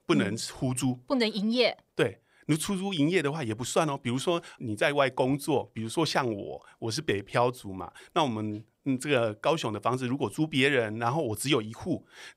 不能出租，嗯、不能营业。对，你出租营业的话也不算哦、喔。比如说你在外工作，比如说像我，我是北漂族嘛，那我们、嗯。这个高雄的房子如果租别人，然后我只有一户